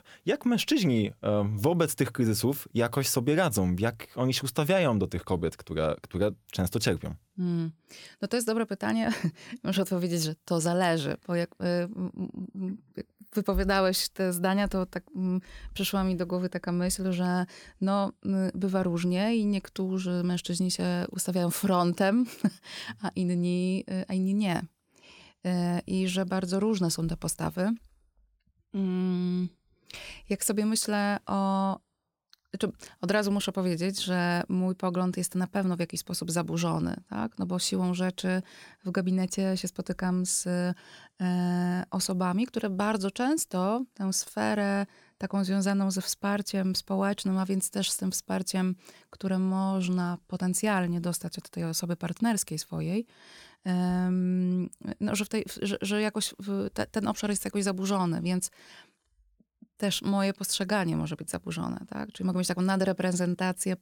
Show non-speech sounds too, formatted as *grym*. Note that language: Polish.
jak mężczyźni wobec tych kryzysów jakoś sobie radzą, jak oni się ustawiają do tych kobiet, które która często cierpią. Hmm. No to jest dobre pytanie. *grym* Muszę odpowiedzieć, że to zależy. Bo jak wypowiadałeś te zdania, to tak przeszła mi do głowy taka myśl, że no, bywa różnie i niektórzy mężczyźni się ustawiają frontem, *grym* a, inni, a inni nie i że bardzo różne są te postawy. Jak sobie myślę o... Znaczy od razu muszę powiedzieć, że mój pogląd jest na pewno w jakiś sposób zaburzony, tak? No bo siłą rzeczy w gabinecie się spotykam z e, osobami, które bardzo często tę sferę taką związaną ze wsparciem społecznym, a więc też z tym wsparciem, które można potencjalnie dostać od tej osoby partnerskiej swojej, no, że w tej, że, że jakoś w te, ten obszar jest jakoś zaburzony, więc też moje postrzeganie może być zaburzone. tak? Czyli mogą mieć taką nadreprezentację